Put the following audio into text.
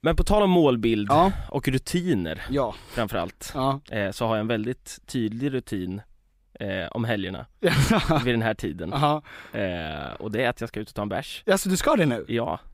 Men på tal om målbild ja. och rutiner ja. framförallt, ja. så har jag en väldigt tydlig rutin om helgerna, vid den här tiden Aha. Och det är att jag ska ut och ta en bärs så alltså, du ska det nu? Ja